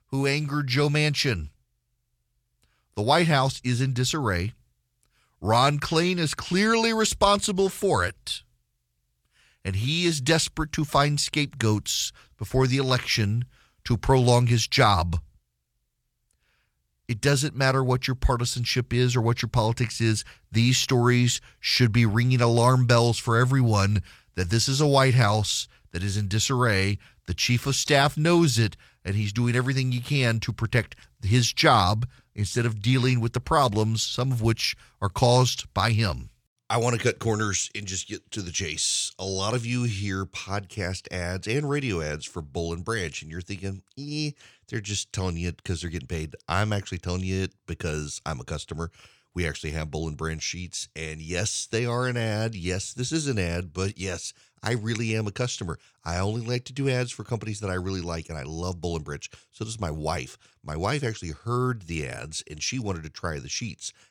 who angered Joe Manchin. The White House is in disarray. Ron Klein is clearly responsible for it. And he is desperate to find scapegoats before the election. To prolong his job. It doesn't matter what your partisanship is or what your politics is, these stories should be ringing alarm bells for everyone that this is a White House that is in disarray. The chief of staff knows it, and he's doing everything he can to protect his job instead of dealing with the problems, some of which are caused by him. I want to cut corners and just get to the chase. A lot of you hear podcast ads and radio ads for Bull and Branch, and you're thinking, eh, they're just telling you it because they're getting paid. I'm actually telling you it because I'm a customer. We actually have Bull and Branch sheets. And yes, they are an ad. Yes, this is an ad, but yes. I really am a customer. I only like to do ads for companies that I really like, and I love Bolin Branch. So does my wife. My wife actually heard the ads, and she wanted to try the sheets.